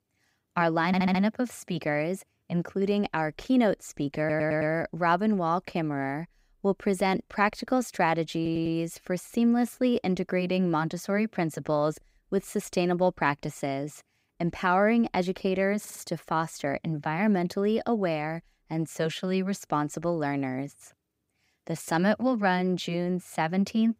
Our lineup of speakers, including our keynote speaker, Robin Wall Kimmerer, will present practical strategies for seamlessly integrating Montessori principles with sustainable practices, empowering educators to foster environmentally aware and socially responsible learners. The summit will run June 17th